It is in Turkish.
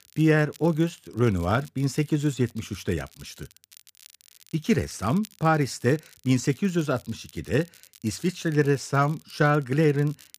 Pierre-Auguste Renoir 1873'te yapmıştı. İki ressam Paris'te 1862'de İsviçreli ressam Charles Gleyre'in